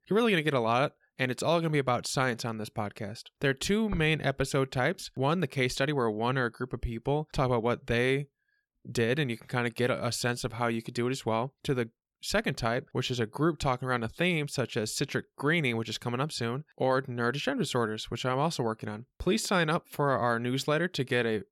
You're really going to get a lot. Of- and it's all going to be about science on this podcast. There are two main episode types. One, the case study, where one or a group of people talk about what they did, and you can kind of get a sense of how you could do it as well. To the second type, which is a group talking around a theme such as citric greening, which is coming up soon, or nerd gender disorders, which I'm also working on. Please sign up for our newsletter to get a